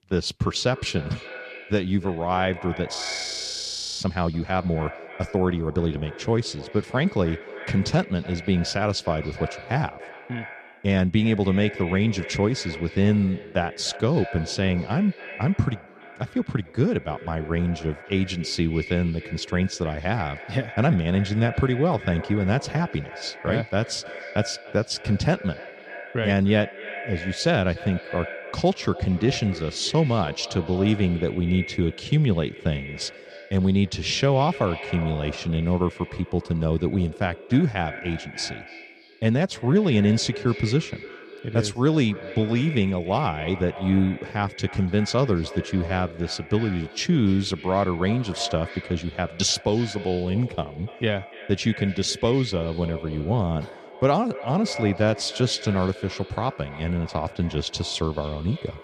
this perception that you've arrived or that somehow you have more authority or ability to make choices but frankly contentment is being satisfied with what you have hmm. and being able to make the range of choices within that scope and saying i'm i'm pretty i feel pretty good about my range of agency within the constraints that i have yeah. and i'm managing that pretty well thank you and that's happiness right yeah. that's that's that's contentment right. and yet as you said i think our culture conditions us so much to believing that we need to accumulate things and we need to show off our accumulation in order for people to know that we in fact do have agency and that's really an insecure position it that's is. really believing a lie that you have to convince others that you have this ability to choose a broader range of stuff because you have disposable income, yeah, that you can dispose of whenever you want. But on, honestly, that's just an artificial propping, and it's often just to serve our own ego.